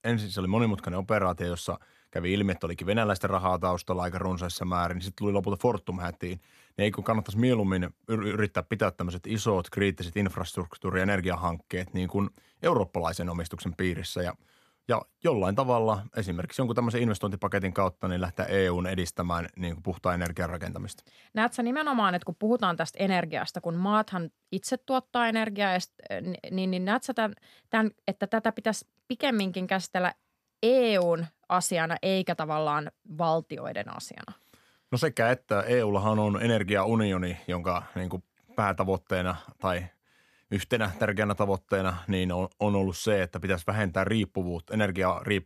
ensin se oli monimutkainen operaatio, jossa kävi ilmi, että olikin venäläistä rahaa taustalla aika runsaissa määrin. Sitten tuli lopulta Fortum hätiin. Niin ei kannattaisi mieluummin yrittää pitää tämmöiset isot kriittiset infrastruktuuri- ja energiahankkeet niin kuin eurooppalaisen omistuksen piirissä. Ja ja jollain tavalla, esimerkiksi jonkun tämmöisen investointipaketin kautta, niin lähteä EUn edistämään niin puhtaan energian rakentamista. Näet sä nimenomaan, että kun puhutaan tästä energiasta, kun maathan itse tuottaa energiaa, niin, niin, niin näet sä, että tätä pitäisi pikemminkin käsitellä EUn asiana, eikä tavallaan valtioiden asiana? No sekä, että EUllahan on energiaunioni, jonka niin kuin päätavoitteena tai yhtenä tärkeänä tavoitteena niin on, ollut se, että pitäisi vähentää riippuvuutta,